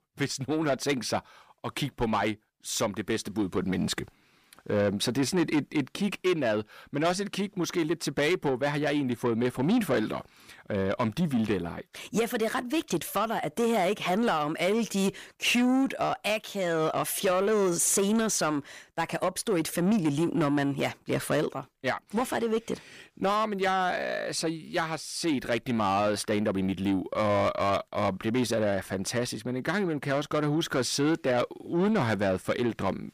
hvis nogen har tænkt sig at kigge på mig som det bedste bud på et menneske? Så det er sådan et, et, et kig indad, men også et kig måske lidt tilbage på, hvad har jeg egentlig fået med fra mine forældre? Øh, om de vil det eller ej. Ja, for det er ret vigtigt for dig, at det her ikke handler om alle de cute og akade og fjollede scener, som der kan opstå i et familieliv, når man ja, bliver forældre. Ja. Hvorfor er det vigtigt? Nå, men jeg, altså, jeg har set rigtig meget stand-up i mit liv, og, og, og det meste af altså, det er fantastisk, men en gang imellem kan jeg også godt huske at sidde der, uden at have været forældre,